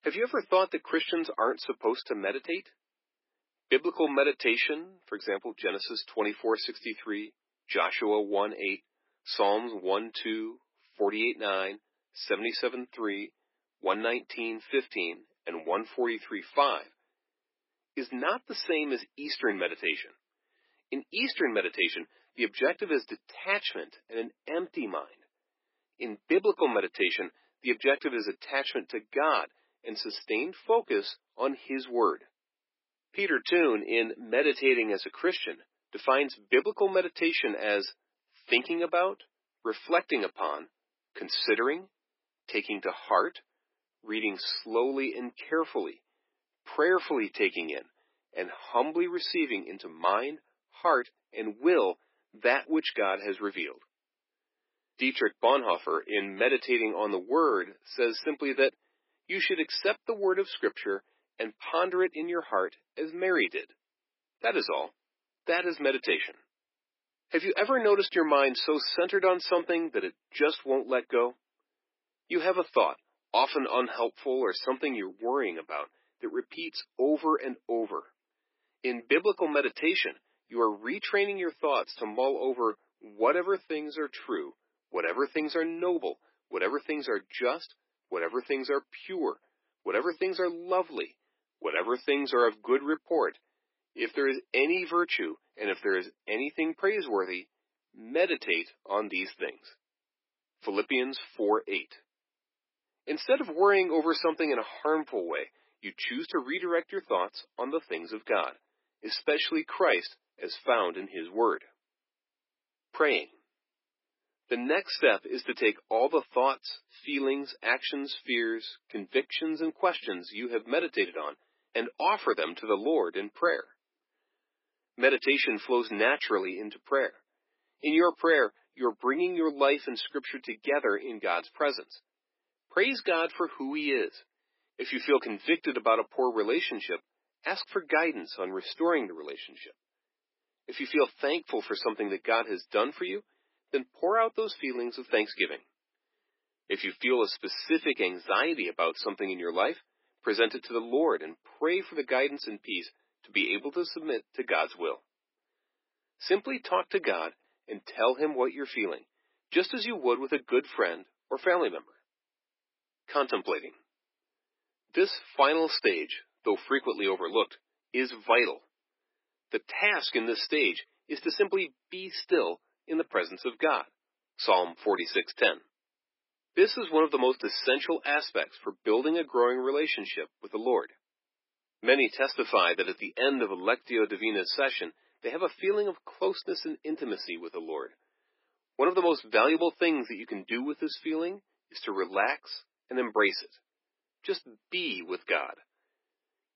Have you ever thought that Christians aren't supposed to meditate? Biblical meditation, for example, Genesis 24:63, Joshua 1:8, Psalms 1:2, 48:9, 77:3, 15, and 143:5. Is not the same as Eastern meditation. In Eastern meditation, the objective is detachment and an empty mind. In Biblical meditation, the objective is attachment to God and sustained focus on His Word. Peter Toon, in Meditating as a Christian, defines Biblical meditation as thinking about, reflecting upon, considering, taking to heart, reading slowly and carefully. Prayerfully taking in and humbly receiving into mind, heart, and will that which God has revealed. Dietrich Bonhoeffer, in Meditating on the Word, says simply that you should accept the Word of Scripture and ponder it in your heart as Mary did. That is all. That is meditation. Have you ever noticed your mind so centered on something that it just won't let go? You have a thought, often unhelpful or something you're worrying about that repeats over and over. In biblical meditation, you are retraining your thoughts to mull over whatever things are true, whatever things are noble, whatever things are just, whatever things are pure, whatever things are lovely, whatever things are of good report. If there is any virtue and if there is anything praiseworthy, meditate on these things. Philippians 4:8. Instead of worrying over something in a harmful way, you choose to redirect your thoughts on the things of God, especially Christ as found in His Word. Praying. The next step is to take all the thoughts, feelings, actions, fears, convictions, and questions you have meditated on and offer them to the Lord in prayer. Meditation flows naturally into prayer. In your prayer, you're bringing your life and Scripture together in God's presence. Praise God for who He is. If you feel convicted about a poor relationship, ask for guidance on restoring the relationship. If you feel thankful for something that God has done for you, then pour out those feelings of thanksgiving. If you feel a specific anxiety about something in your life, present it to the Lord and pray for the guidance and peace to be able to submit to God's will. Simply talk to God and tell Him what you're feeling, just as you would with a good friend or family member. Contemplating. This final stage, though frequently overlooked, is vital. The task in this stage is to simply be still in the presence of God. Psalm 46:10. This is one of the most essential aspects for building a growing relationship with the Lord. Many testify that at the end of a lectio divina session, they have a feeling of closeness and intimacy with the Lord. One of the most valuable things that you can do with this feeling is to relax and embrace it. Just be with God.